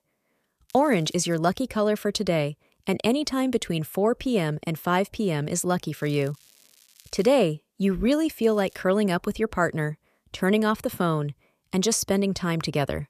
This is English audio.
Orange is your lucky color for today, and any time between 4 p.m. and 5 p.m. is lucky for you. Today, you really feel like curling up with your partner, turning off the phone, and just spending time together.